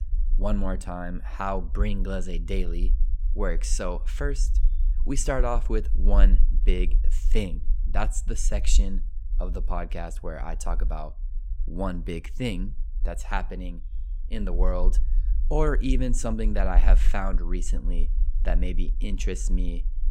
one more time how Bring Glaze Daily works. So, first, we start off with one big thing. That's the section of the podcast where I talk about one big thing that's happening in the world. Or even something that I have found recently that maybe interests me